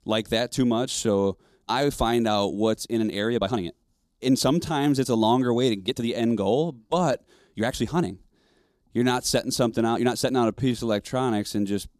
like that too much. So I find out what's in an area by hunting it. And sometimes it's a longer way to get to the end goal, but you're actually hunting. You're not setting something out. You're not setting out a piece of electronics and just